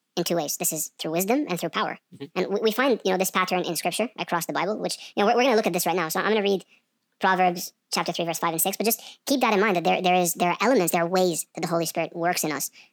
in two ways. This is through wisdom and through power, mm-hmm. and we, we find you know this pattern in Scripture across the Bible, which you know we're, we're going to look at this right now. So I'm going to read Proverbs chapter three, verse five and six. But just keep that in mind that there there is there are elements, there are ways that the Holy Spirit works in us